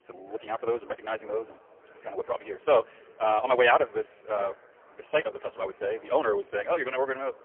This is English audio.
to looking out for those and recognizing those, and that's kind of what brought me here. So, uh, on my way out of this, uh, the site of the festival, I would say, the owner was saying, oh, you're going to